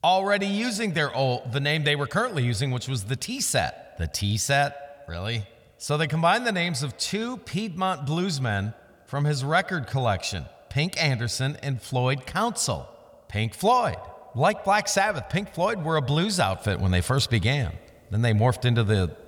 already using their old—the name they were currently using, which was the T Set. The T Set, really? So they combined the names of two Piedmont bluesmen from his record collection, Pink Anderson and Floyd Council. Pink Floyd, like Black Sabbath, Pink Floyd were a blues outfit when they first began. Then they morphed into the